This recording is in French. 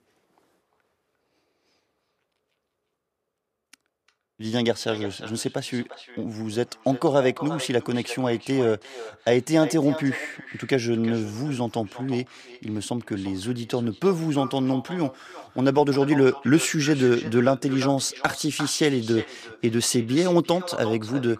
Vivien Garcia, je, je ne sais pas si... Vous êtes encore avec nous ou si la connexion a été, euh, a été interrompue. En tout cas, je ne vous entends plus et il me semble que les auditeurs ne peuvent vous entendre non plus. On, on aborde aujourd'hui le, le sujet de, de l'intelligence artificielle et de, et de ses biais. On tente avec vous de,